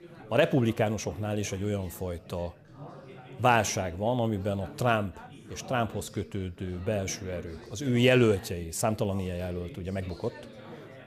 a republikánusoknál is egy olyan fajta válság van, amiben a Trump és Trumphoz kötődő belső erők, az ő jelöltjei, számtalan ilyen jelölt ugye megbukott,